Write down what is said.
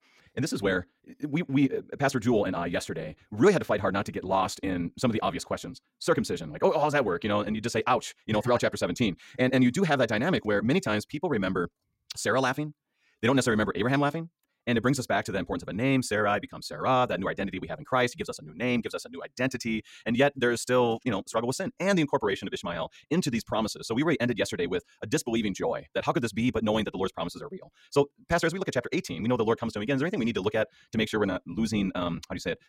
And this is where we, we Pastor Jewel and I yesterday really had to fight hard not to get lost in some of the obvious questions circumcision like oh, oh how does that work you know and you just say ouch you know throughout chapter 17 and and you do have that dynamic where many times people remember Sarah laughing they don't necessarily remember Abraham laughing and it brings us back to the importance of a name. Sarai becomes Sarah, that new identity we have in Christ. He gives us a new name, gives us a new identity. And yet there is still, you know, struggle with sin and the incorporation of Ishmael into these promises. So we really ended yesterday with a disbelieving joy that how could this be but knowing that the Lord's promises are real? So, Pastor, as we look at chapter 18, we know the Lord comes to him again. Is there anything we need to look at? To make sure we're not losing, um, how do you say it?